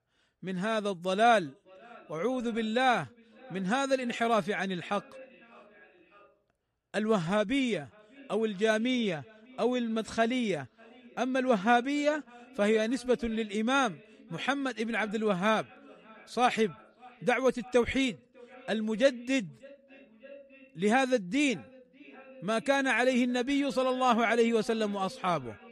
من هذا الضلال، واعوذ بالله من هذا الانحراف عن الحق. الوهابيه او الجاميه او المدخليه، اما الوهابيه فهي نسبه للامام محمد بن عبد الوهاب صاحب دعوه التوحيد المجدد لهذا الدين ما كان عليه النبي صلى الله عليه وسلم واصحابه.